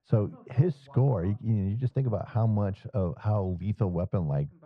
So his score, you, you, know, you just think about how much of, how lethal weapon like